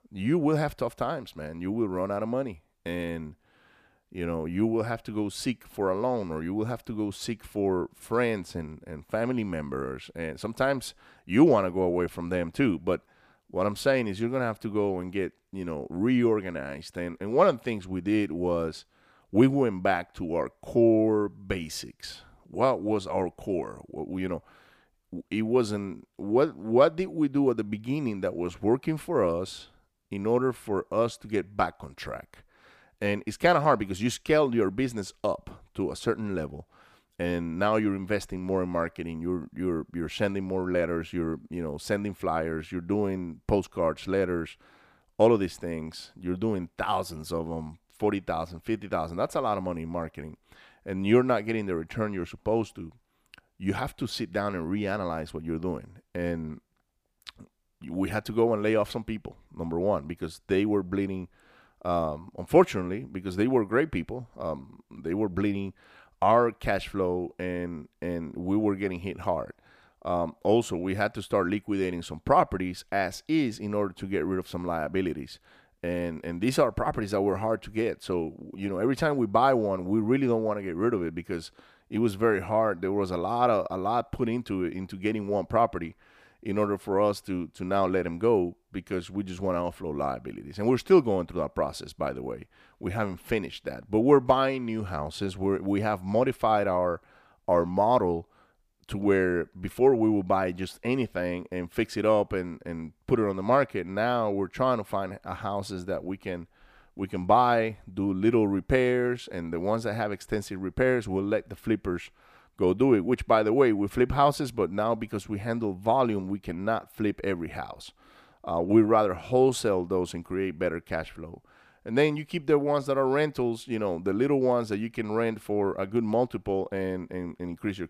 you will have tough times, man. You will run out of money, and you know you will have to go seek for a loan, or you will have to go seek for friends and and family members. And sometimes you want to go away from them too. But what I am saying is, you are gonna have to go and get you know reorganized. And and one of the things we did was we went back to our core basics what was our core what we, you know it wasn't what what did we do at the beginning that was working for us in order for us to get back on track and it's kind of hard because you scaled your business up to a certain level and now you're investing more in marketing you're you're you're sending more letters you're you know sending flyers you're doing postcards letters all of these things you're doing thousands of them 40,000, 50,000, that's a lot of money in marketing, and you're not getting the return you're supposed to. You have to sit down and reanalyze what you're doing. And we had to go and lay off some people, number one, because they were bleeding, um, unfortunately, because they were great people. Um, they were bleeding our cash flow, and, and we were getting hit hard. Um, also, we had to start liquidating some properties as is in order to get rid of some liabilities. And and these are properties that were hard to get. So you know, every time we buy one, we really don't want to get rid of it because it was very hard. There was a lot of a lot put into it into getting one property, in order for us to to now let them go because we just want to offload liabilities. And we're still going through that process, by the way. We haven't finished that, but we're buying new houses. We we have modified our our model to where before we would buy just anything and fix it up and, and put it on the market now we're trying to find a houses that we can we can buy do little repairs and the ones that have extensive repairs will let the flippers go do it which by the way we flip houses but now because we handle volume we cannot flip every house uh, we rather wholesale those and create better cash flow and then you keep the ones that are rentals, you know, the little ones that you can rent for a good multiple and, and and increase your